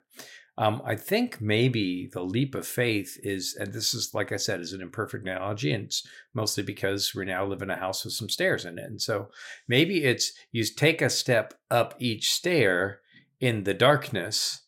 Um, I think maybe the leap of faith is, and this is like I said, is an imperfect analogy, and it's mostly because we now live in a house with some stairs in it. And so maybe it's you take a step up each stair. In the darkness,